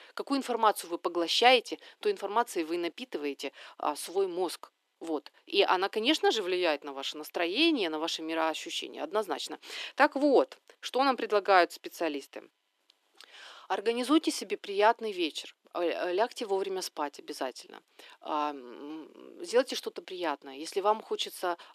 Какую информацию вы поглощаете, той информацией вы напитываете э, свой мозг. Вот. И она, конечно же, влияет на ваше настроение, на ваши мироощущения, однозначно. Так вот, что нам предлагают специалисты? Организуйте себе приятный вечер. Лягте вовремя спать обязательно. А, сделайте что-то приятное. Если вам хочется, а,